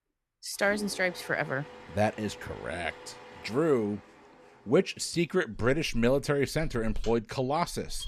Stars and Stripes Forever. That is correct. Drew, which secret British military center employed Colossus,